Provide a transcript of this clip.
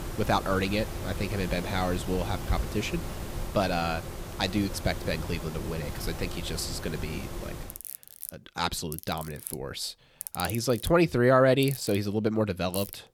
without earning it. I think him and Ben Powers will have a competition, but uh, I do expect Ben Cleveland to win it because I think he just is going to be like an absolute dominant force. Uh, he's like 23 already, so he's a little bit more developed